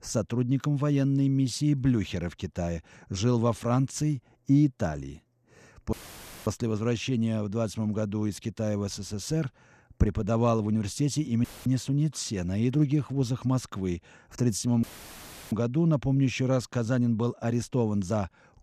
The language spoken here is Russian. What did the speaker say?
сотрудником военной миссии Блюхера в Китае, жил во Франции и Италии. После возвращения в 1927 году из Китая в СССР преподавал в университете имени Суницена и других вузах Москвы. В 1937 году, напомню еще раз, Казанин был арестован за